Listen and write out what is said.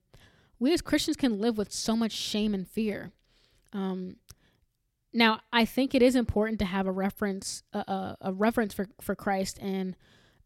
we as christians can live with so much shame and fear um, now i think it is important to have a reference uh, a reverence for, for christ and